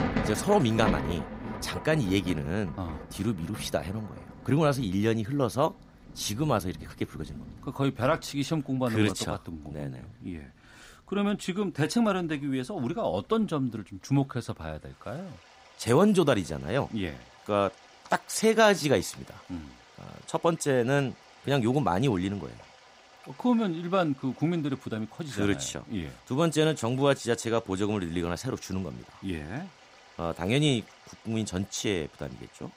이제 서로 민감하니 잠깐 이 얘기는 어. 뒤로 미룹시다 해놓은 거예요. 그리고 나서 1년이 흘러서 지금 와서 이렇게 크게 불거진 겁니다. 그 거의 벼락치기 시험 공부하는 그렇죠. 것같은거요 네네. 예. 그러면 지금 대책 마련되기 위해서 우리가 어떤 점들을 좀 주목해서 봐야 될까요? 재원 조달이잖아요. 예. 그러니까 딱세 가지가 있습니다. 음. 첫 번째는 그냥 요금 많이 올리는 거예요. 그러면 일반 그 국민들의 부담이 커지잖아요. 그렇죠. 예. 두 번째는 정부와 지자체가 보조금을 늘리거나 새로 주는 겁니다. 예. 어, 당연히 국, 국민 전체의 부담이겠죠.